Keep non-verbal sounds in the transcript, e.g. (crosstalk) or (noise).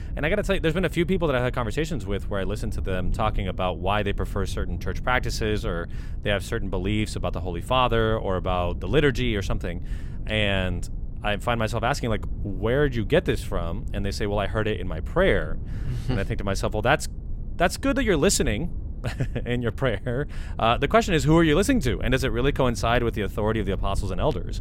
And I got to tell you, there's been a few people that I had conversations with where I listen to them talking about why they prefer certain church practices or they have certain beliefs about the Holy Father or about the liturgy or something. And I find myself asking, like, where'd you get this from? And they say, well, I heard it in my prayer. Mm-hmm. And I think to myself, well, that's. That's good that you're listening (laughs) in your prayer. Uh, the question is, who are you listening to? And does it really coincide with the authority of the apostles and elders?